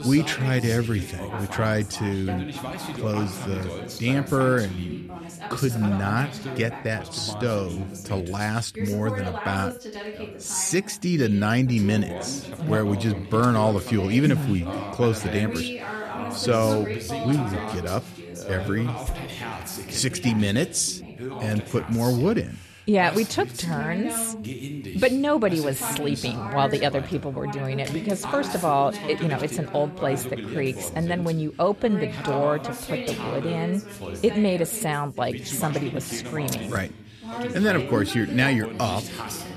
We tried everything. We tried to close the. Damper and could not get that stove to last more than about 60 to 90 minutes, yeah. where we just burn all the fuel, even yeah. if we close the dampers. So we would get up every 60 minutes and put more wood in. Yeah, we took turns. But nobody was sleeping while the other people were doing it because first of all it, you know it's an old place that creaks and then when you open the door to put the wood in it made a sound like somebody was screaming right and then of course you now you're up